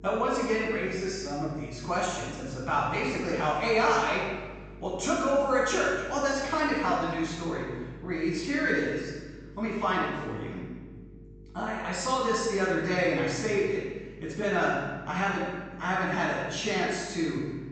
that once again raises some of these questions. It's about basically how AI. Well, took over a church. Well, that's kind of how the news story reads. Here it is. Let me find it for you. I, I saw this the other day and I saved it. It's been a. I haven't. I haven't had a chance to